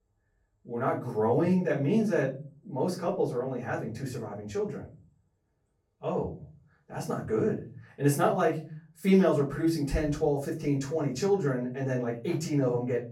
we're not growing that means that most couples are only having two surviving children oh that's not good and it's not like females are producing 10 12 15 20 children and then like 18 of them get